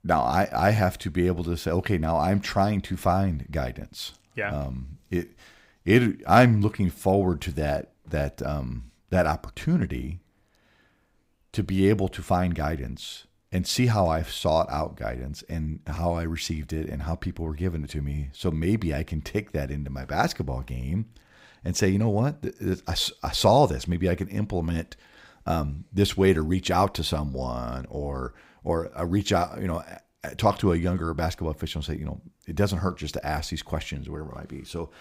now I, I have to be able to say okay now i'm trying to find guidance yeah um, it it i'm looking forward to that that um, that opportunity to be able to find guidance and see how i've sought out guidance and how i received it and how people were giving it to me so maybe i can take that into my basketball game and say, you know what, I, I saw this. Maybe I can implement um, this way to reach out to someone or, or reach out, you know, a, a talk to a younger basketball official and say, you know, it doesn't hurt just to ask these questions wherever I be. So